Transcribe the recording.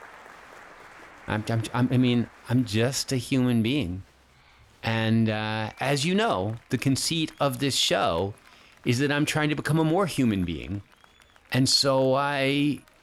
I'm, I'm, I'm, i mean i'm just a human being and uh, as you know, the conceit of this show is that I'm trying to become a more human being. And so I